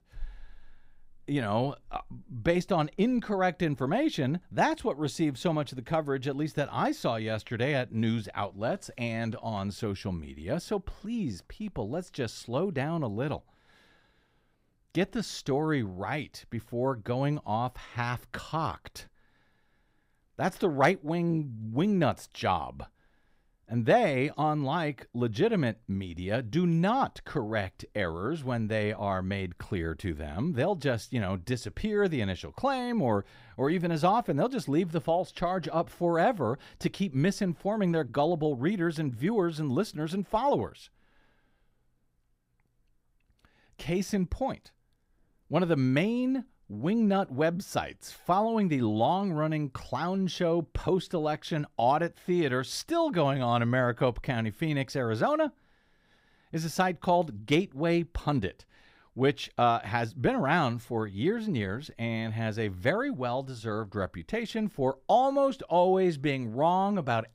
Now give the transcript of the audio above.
you know, based on incorrect information, that's what received so much of the coverage, at least that I saw yesterday at news outlets and on social media. So please, people, let's just slow down a little. Get the story right before going off half-cocked. That's the right-wing wingnut's job. And they, unlike legitimate media, do not correct errors when they are made clear to them. They'll just, you know, disappear the initial claim, or, or even as often, they'll just leave the false charge up forever to keep misinforming their gullible readers and viewers and listeners and followers. Case in point. One of the main wingnut websites following the long running clown show post election audit theater still going on in Maricopa County, Phoenix, Arizona, is a site called Gateway Pundit, which uh, has been around for years and years and has a very well deserved reputation for almost always being wrong about